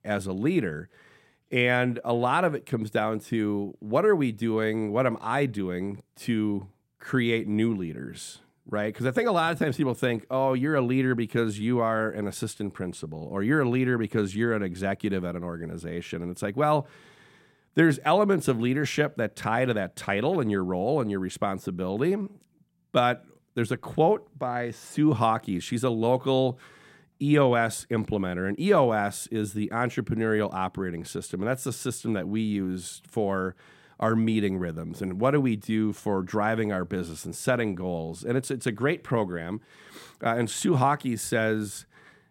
as a leader. And a lot of it comes down to what are we doing? What am I doing to create new leaders, right? Because I think a lot of times people think, oh, you're a leader because you are an assistant principal, or you're a leader because you're an executive at an organization. And it's like, well, there's elements of leadership that tie to that title and your role and your responsibility. But there's a quote by Sue Hockey. She's a local EOS implementer. And EOS is the entrepreneurial operating system. And that's the system that we use for our meeting rhythms. And what do we do for driving our business and setting goals? And it's, it's a great program. Uh, and Sue Hockey says,